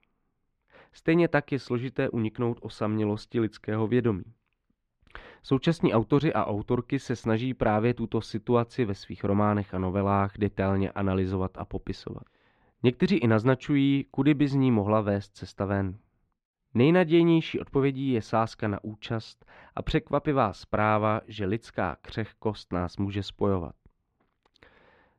Stejně tak je složité uniknout osamělosti lidského vědomí. Současní autoři a autorky se snaží právě tuto situaci ve svých románech a novelách detailně analyzovat a popisovat. Někteří i naznačují, kudy by z ní mohla vést cesta ven. Nejnadějnější odpovědí je sázka na účast a překvapivá zpráva, že lidská křehkost nás může spojovat.